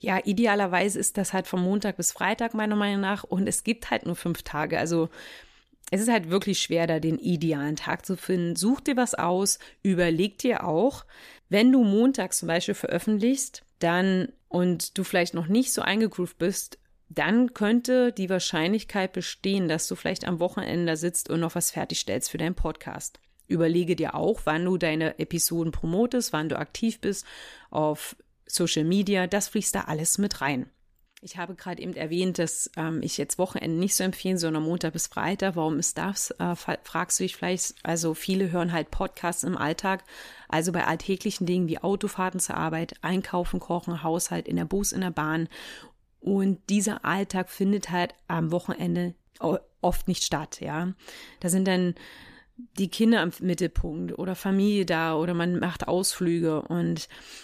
ja, idealerweise ist das halt von Montag bis Freitag, meiner Meinung nach. Und es gibt halt nur fünf Tage. Also es ist halt wirklich schwer, da den idealen Tag zu finden. Such dir was aus. Überleg dir auch. Wenn du montags zum Beispiel veröffentlichst, dann, und du vielleicht noch nicht so eingegroovt bist, dann könnte die Wahrscheinlichkeit bestehen, dass du vielleicht am Wochenende sitzt und noch was fertigstellst für deinen Podcast. Überlege dir auch, wann du deine Episoden promotest, wann du aktiv bist auf Social Media. Das fließt da alles mit rein. Ich habe gerade eben erwähnt, dass ich jetzt Wochenende nicht so empfehlen, sondern Montag bis Freitag. Warum ist das? Fragst du dich vielleicht? Also viele hören halt Podcasts im Alltag. Also bei alltäglichen Dingen wie Autofahrten zur Arbeit, Einkaufen, Kochen, Haushalt, in der Bus, in der Bahn. Und dieser Alltag findet halt am Wochenende oft nicht statt. Ja, da sind dann die Kinder am Mittelpunkt oder Familie da oder man macht Ausflüge. Und